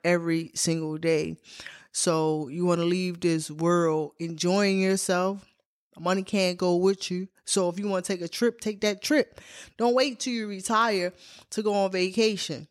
every single day. So you wanna leave this world enjoying yourself. Money can't go with you. So if you want to take a trip, take that trip. Don't wait till you retire to go on vacation.